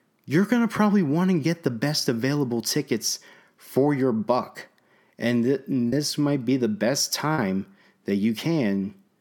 you're going to probably want to get the best available tickets for your buck. And, th- and this might be the best time. That you can